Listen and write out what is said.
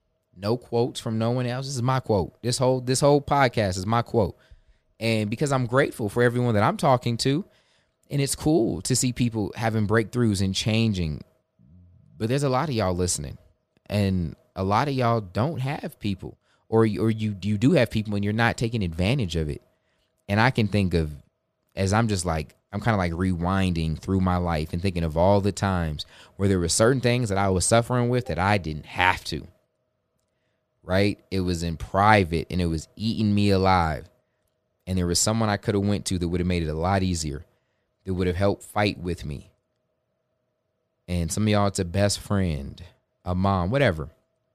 No quotes from no one else. This is my quote. This whole this whole podcast is my quote. And because I'm grateful for everyone that I'm talking to, and it's cool to see people having breakthroughs and changing. But there's a lot of y'all listening, and a lot of y'all don't have people, or or you you do have people, and you're not taking advantage of it. And I can think of. As I'm just like I'm kind of like rewinding through my life and thinking of all the times where there were certain things that I was suffering with that I didn't have to. Right? It was in private and it was eating me alive, and there was someone I could have went to that would have made it a lot easier, that would have helped fight with me. And some of y'all, it's a best friend, a mom, whatever,